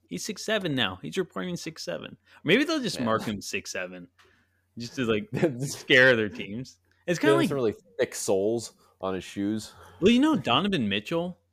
he's six seven now. He's reporting six seven. Maybe they'll just Man. mark him six seven. Just to like scare their teams. It's kind of yeah, like, some really thick soles. On his shoes. Well, you know Donovan Mitchell,